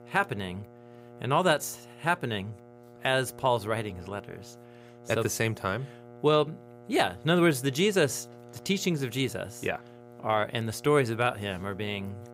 happening. And all that's happening as Paul's writing his letters. So, At the same time? Well, yeah. In other words, the, Jesus, the teachings of Jesus yeah. are, and the stories about him are being